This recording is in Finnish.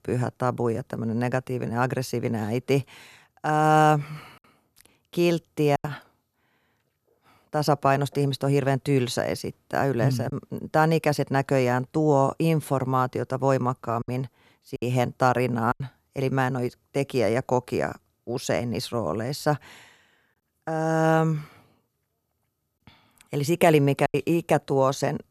pyhä tabu ja tämmöinen negatiivinen, aggressiivinen äiti. Ää, kilttiä, tasapainosti ihmistä on hirveän tylsä esittää yleensä. Mm. Tämä ikäiset näköjään tuo informaatiota voimakkaammin siihen tarinaan. Eli mä en ole tekijä ja kokia usein niissä rooleissa. Öö, eli sikäli mikäli ikä tuo sen